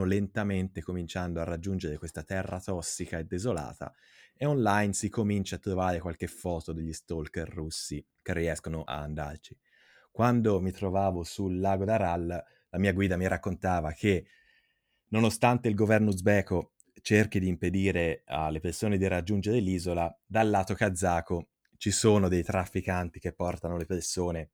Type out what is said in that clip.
lentamente cominciando a raggiungere questa terra tossica e desolata. E online si comincia a trovare qualche foto degli stalker russi che riescono a andarci. Quando mi trovavo sul lago Daral, la mia guida mi raccontava che, nonostante il governo uzbeko cerchi di impedire alle uh, persone di raggiungere l'isola, dal lato kazako. Ci sono dei trafficanti che portano le persone,